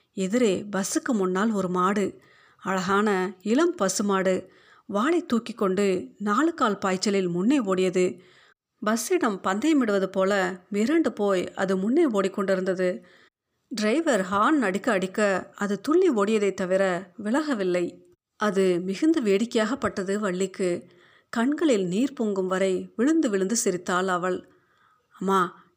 எதிரே பஸ்ஸுக்கு முன்னால் ஒரு மாடு அழகான இளம் பசுமாடு மாடு வாழை தூக்கி கொண்டு நாலு கால் பாய்ச்சலில் முன்னே ஓடியது பஸ்ஸிடம் பந்தயமிடுவது போல மிரண்டு போய் அது முன்னே ஓடிக்கொண்டிருந்தது டிரைவர் ஹார்ன் அடிக்க அடிக்க அது துள்ளி ஓடியதை தவிர விலகவில்லை அது மிகுந்த பட்டது வள்ளிக்கு கண்களில் நீர் பொங்கும் வரை விழுந்து விழுந்து சிரித்தாள் அவள் அம்மா